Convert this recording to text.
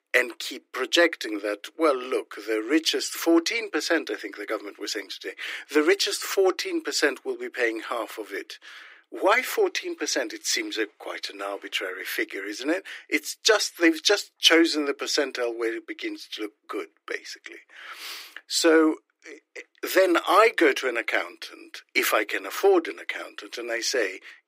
and keep projecting that, well, look, the richest 14%, I think the government was saying today, the richest 14% will be paying half of it. Why 14%? It seems a quite an arbitrary figure, isn't it? It's just they've just chosen the percentile where it begins to look good, basically. So then I go to an accountant, if I can afford an accountant, and I say,